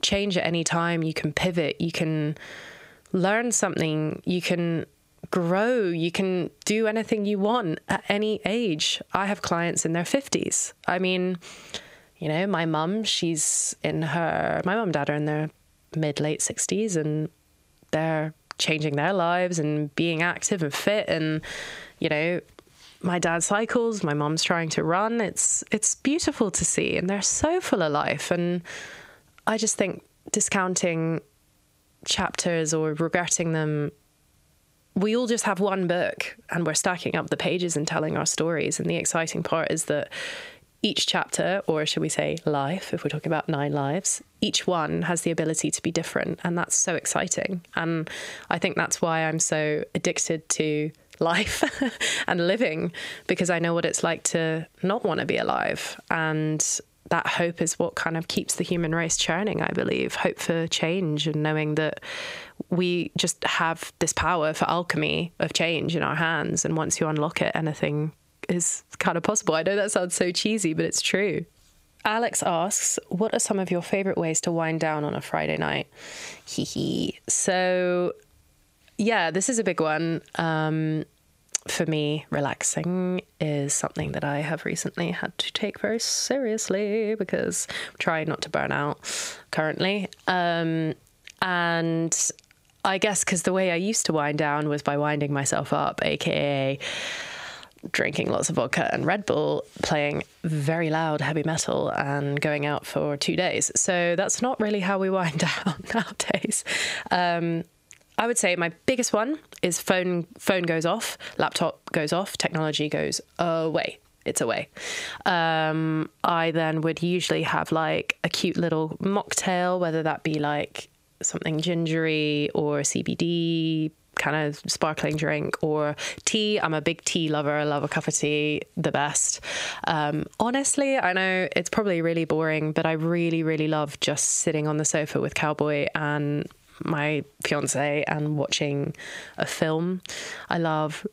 change at any time you can pivot you can learn something you can grow you can do anything you want at any age i have clients in their 50s i mean you know my mum she's in her my mum and dad are in their mid late 60s and they're changing their lives and being active and fit and you know my dad cycles my mom's trying to run it's it's beautiful to see and they're so full of life and i just think discounting chapters or regretting them we all just have one book and we're stacking up the pages and telling our stories and the exciting part is that each chapter, or should we say life, if we're talking about nine lives, each one has the ability to be different. And that's so exciting. And I think that's why I'm so addicted to life and living, because I know what it's like to not want to be alive. And that hope is what kind of keeps the human race churning, I believe hope for change and knowing that we just have this power for alchemy of change in our hands. And once you unlock it, anything is kind of possible. I know that sounds so cheesy, but it's true. Alex asks, "What are some of your favorite ways to wind down on a Friday night?" Hee hee. So, yeah, this is a big one. Um for me, relaxing is something that I have recently had to take very seriously because I'm trying not to burn out currently. Um and I guess cuz the way I used to wind down was by winding myself up, aka drinking lots of vodka and red bull playing very loud heavy metal and going out for two days so that's not really how we wind down nowadays um, i would say my biggest one is phone phone goes off laptop goes off technology goes away it's away um, i then would usually have like a cute little mocktail whether that be like something gingery or a cbd Kind of sparkling drink or tea. I'm a big tea lover. I love a cup of tea the best. Um, Honestly, I know it's probably really boring, but I really, really love just sitting on the sofa with Cowboy and my fiance and watching a film. I love